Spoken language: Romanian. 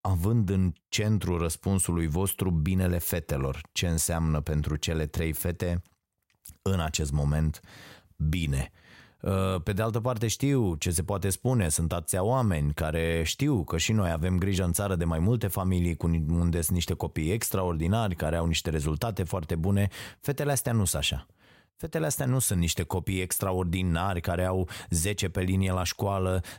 Având în centru răspunsului vostru binele fetelor, ce înseamnă pentru cele trei fete în acest moment bine? Pe de altă parte știu ce se poate spune, sunt ația oameni care știu că și noi avem grijă în țară de mai multe familii cu unde sunt niște copii extraordinari, care au niște rezultate foarte bune. Fetele astea nu sunt așa. Fetele astea nu sunt niște copii extraordinari care au 10 pe linie la școală,